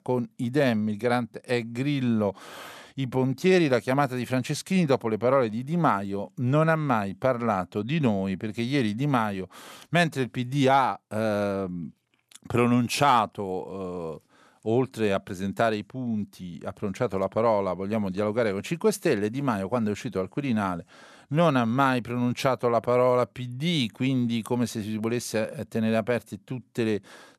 con Idem. Il Garante è Grillo. I pontieri, la chiamata di Franceschini. Dopo le parole di Di Maio, non ha mai parlato di noi perché ieri Di Maio, mentre il PD ha eh, pronunciato eh, oltre a presentare i punti, ha pronunciato la parola vogliamo dialogare con 5 Stelle. Di Maio, quando è uscito dal Quirinale. Non ha mai pronunciato la parola PD, quindi come se si volesse tenere aperte tutte le